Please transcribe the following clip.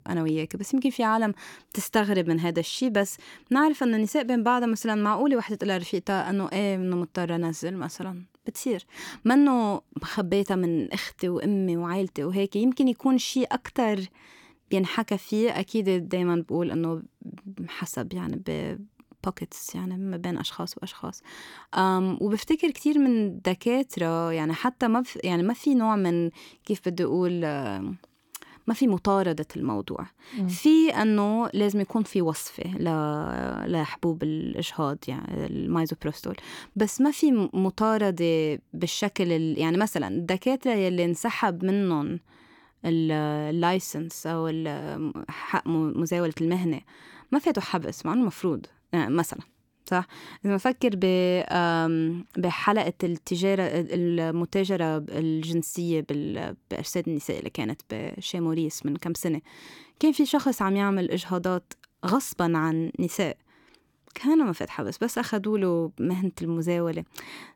أنا وياك بس يمكن في عالم تستغرب من هذا الشيء بس نعرف أن النساء بين بعضها مثلا معقولة وحدة إلى رفيقتها أنه إيه منه مضطرة نزل مثلا بتصير منه مخبيتها من أختي وأمي وعائلتي وهيك يمكن يكون شيء أكثر بينحكى فيه اكيد دايما بقول انه حسب يعني بوكيتس يعني ما بين اشخاص واشخاص أم وبفتكر كثير من دكاترة يعني حتى ما في يعني ما في نوع من كيف بدي اقول ما في مطارده الموضوع مم. في انه لازم يكون في وصفه لحبوب الاجهاض يعني المايزوبروستول بس ما في مطارده بالشكل اللي يعني مثلا الدكاتره يلي انسحب منهم اللايسنس او حق مزاوله المهنه ما فاتوا حبس مع المفروض يعني مثلا صح اذا بفكر بحلقه التجاره المتاجره الجنسيه بأجساد النساء اللي كانت بشي موريس من كم سنه كان في شخص عم يعمل اجهاضات غصبا عن نساء كان ما فات حبس بس اخذوا له مهنه المزاوله